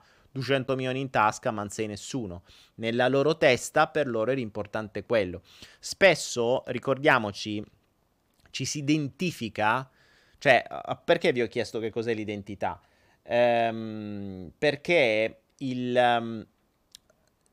200 milioni in tasca, ma non sei nessuno. Nella loro testa, per loro, era importante quello. Spesso, ricordiamoci, ci si identifica, cioè, perché vi ho chiesto che cos'è l'identità? Ehm, perché il, um,